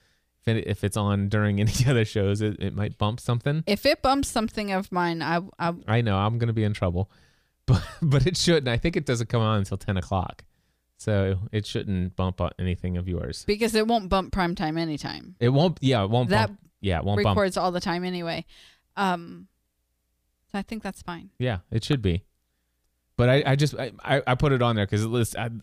it, if it's on during any other shows it, it might bump something if it bumps something of mine i i, I know i'm gonna be in trouble but, but it shouldn't. I think it doesn't come on until ten o'clock, so it shouldn't bump on anything of yours. Because it won't bump prime time anytime. It won't. Yeah, it won't. That bump. yeah it won't records bump records all the time anyway. um so I think that's fine. Yeah, it should be. But I i just I, I put it on there because at least